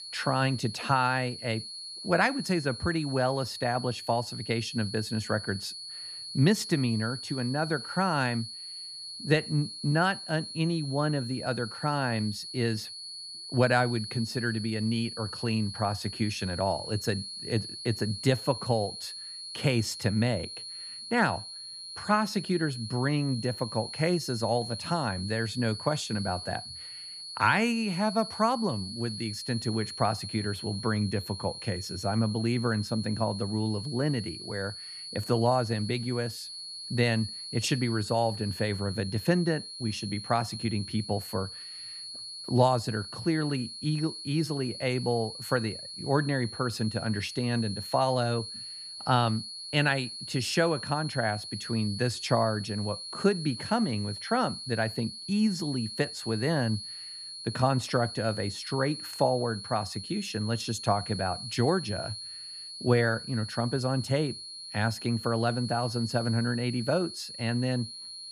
trying to tie a what i would say is a pretty well established falsification of business records misdemeanor to another crime that n- not an, any one of the other crimes is what i would consider to be a neat or clean prosecution at all it's a, it, it's a difficult Case to make. Now, prosecutors bring difficult cases all the time. There's no question about that. I have a problem with the extent to which prosecutors will bring difficult cases. I'm a believer in something called the rule of lenity, where if the law is ambiguous, then it should be resolved in favor of a defendant. We should be prosecuting people for laws that are clearly, e- easily able for the ordinary person to understand and to follow. Um, and I to show a contrast between this charge and what could be coming with Trump that I think easily fits within the construct of a straightforward prosecution. Let's just talk about Georgia, where you know Trump is on tape asking for eleven thousand seven hundred eighty votes, and then